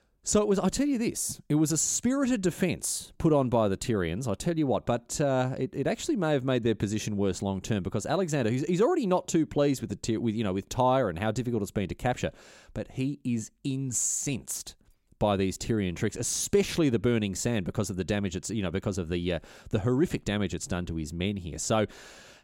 So it was. I tell you this: it was a spirited defence put on by the Tyrians. I tell you what, but uh, it, it actually may have made their position worse long term because Alexander, he's, he's already not too pleased with the with you know with Tyre and how difficult it's been to capture, but he is incensed by these Tyrian tricks, especially the burning sand because of the damage it's you know because of the uh, the horrific damage it's done to his men here. So.